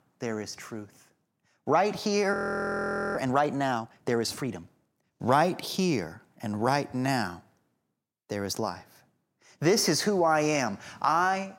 there is truth. Right here and right now, there is freedom. Right here and right now, there is life. This is who I am. I